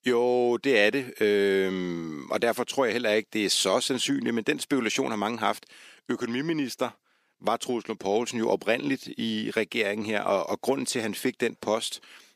Jo, det er det, øhm, og derfor tror jeg heller ikke, det er så sandsynligt, men den spekulation har mange haft. Økonomiminister var Troels Lund Poulsen jo oprindeligt i regeringen her, og, og grunden til, at han fik den post...